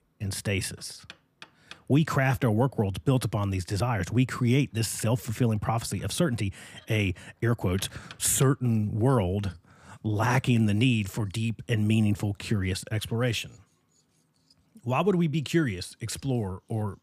and stasis. We craft our work worlds built upon these desires. We create this self-fulfilling prophecy of certainty, a air quotes, certain world. Lacking the need for deep and meaningful curious exploration. Why would we be curious, explore, or